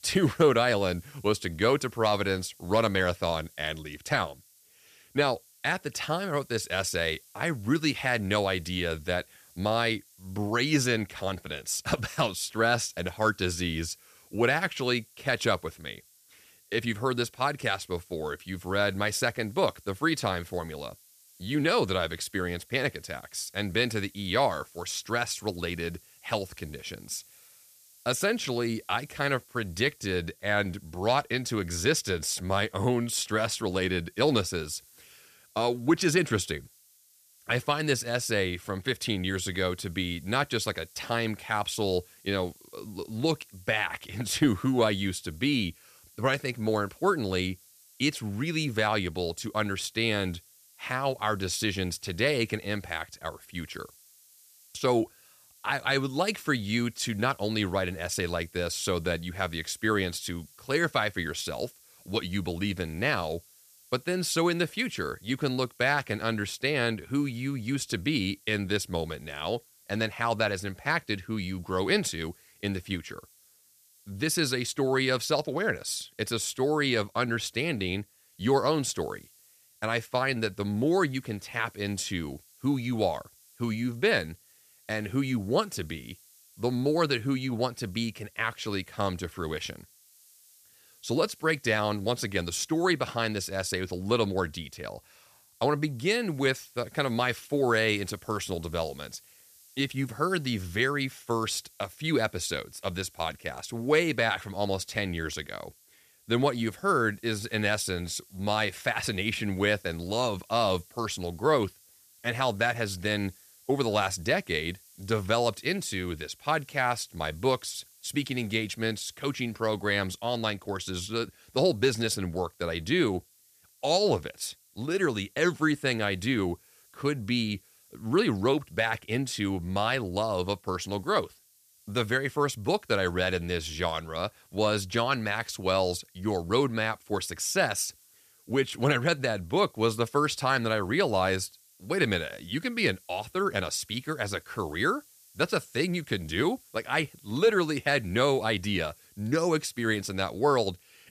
to Rhode Island, was to go to Providence, run a marathon, and leave town. Now, at the time I wrote this essay, I really had no idea that my brazen confidence about stress and heart disease would actually catch up with me. If you've heard this podcast before, if you've read my second book, The Free Time Formula, you know that I've experienced panic attacks and been to the ER for stress related health conditions. Essentially, I kind of predicted and brought into existence my own stress related illnesses, uh, which is interesting. I find this essay from 15 years ago to be not just like a time capsule, you know, look back into who I used to be, but I think more importantly, it's really valuable to understand. How our decisions today can impact our future. So, I, I would like for you to not only write an essay like this so that you have the experience to clarify for yourself what you believe in now, but then so in the future, you can look back and understand who you used to be in this moment now, and then how that has impacted who you grow into in the future. This is a story of self awareness, it's a story of understanding your own story. And I find that the more you can tap into who you are, who you've been, and who you want to be, the more that who you want to be can actually come to fruition. So let's break down, once again, the story behind this essay with a little more detail. I want to begin with kind of my foray into personal development. If you've heard the very first few episodes of this podcast, way back from almost 10 years ago, then, what you've heard is in essence my fascination with and love of personal growth, and how that has then, over the last decade, developed into this podcast, my books, speaking engagements, coaching programs, online courses, the, the whole business and work that I do. All of it, literally everything I do, could be really roped back into my love of personal growth. The very first book that I read in this genre was John Maxwell's Your Roadmap for Success, which, when I read that book, was the first time that I realized wait a minute, you can be an author and a speaker as a career? That's a thing you can do? Like, I literally had no idea, no experience in that world.